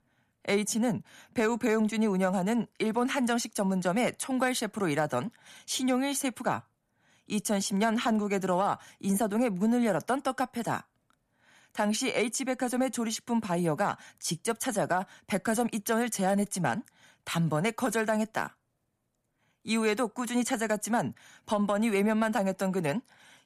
H는 배우 배용준이 운영하는 일본 한정식 전문점의 총괄 셰프로 일하던 신용일 셰프가 2010년 한국에 들어와 인사동에 문을 열었던 떡카페다. 당시 H백화점의 조리 식품 바이어가 직접 찾아가 백화점 입점을 제안했지만 단번에 거절당했다. 이후에도 꾸준히 찾아갔지만 번번이 외면만 당했던 그는